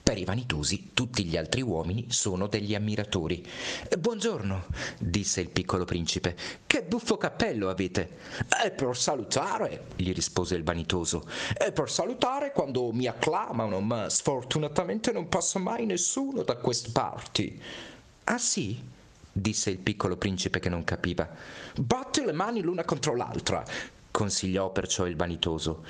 Per i vanitosi, tutti gli altri uomini sono degli ammiratori. Buongiorno! disse il piccolo principe. Che buffo cappello avete? È per salutare, gli rispose il vanitoso. È per salutare quando mi acclamano, ma sfortunatamente non passa mai nessuno da queste parti. Ah, sì? disse il piccolo principe che non capiva. Batte le mani l'una contro l'altra, consigliò perciò il vanitoso.